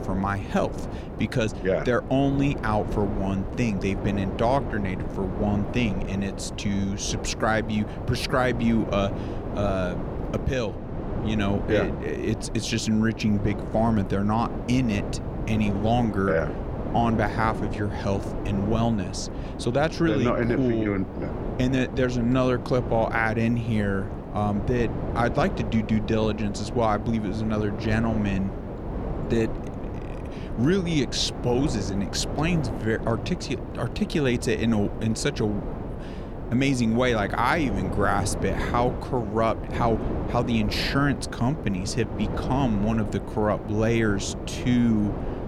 for my health because yeah. they're only out for one thing. They've been indoctrinated for one thing, and it's to subscribe you, prescribe you a a, a pill. You know, yeah. it, it's it's just enriching big pharma. They're not in it any longer. Yeah. On behalf of your health and wellness, so that's really not cool. you And, no. and then there's another clip I'll add in here um, that I'd like to do due diligence as well. I believe it was another gentleman that really exposes and explains, articul- articulates it in a, in such a amazing way. Like I even grasp it how corrupt, how how the insurance companies have become one of the corrupt layers to